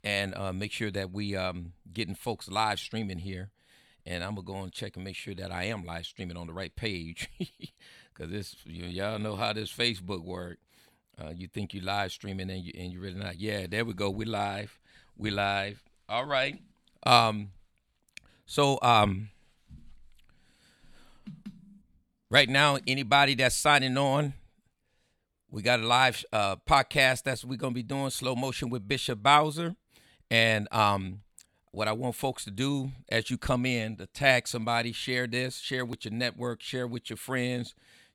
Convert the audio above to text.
and uh, make sure that we're um, getting folks live streaming here. And I'm going to go and check and make sure that I am live streaming on the right page. Cause this, y'all know how this Facebook work. Uh, you think you live streaming and you and you're really not. Yeah, there we go. We live. We live. All right. Um, so um, right now, anybody that's signing on, we got a live uh, podcast. That's what we're gonna be doing slow motion with Bishop Bowser. And um, what I want folks to do as you come in, to tag somebody, share this, share with your network, share with your friends.